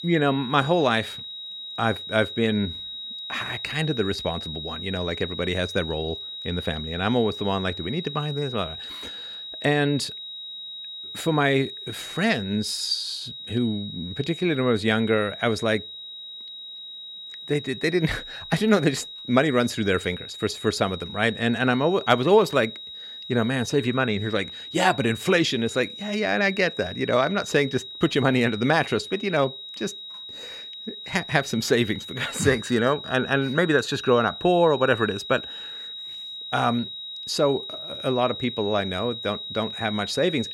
you know my whole life I've I've been kind of the responsible one you know like everybody has their role in the family and I'm always the one like do we need to buy this and for my friends who particularly when I was younger I was like. They, did, they didn't. I didn't know they just Money runs through their fingers for, for some of them, right? And and I'm always, I was always like, you know, man, save your money. And he's like, yeah, but inflation is like, yeah, yeah. And I get that. You know, I'm not saying just put your money under the mattress, but you know, just ha- have some savings, for God's sakes, you know. And and maybe that's just growing up poor or whatever it is. But um, so a lot of people I know don't don't have much savings,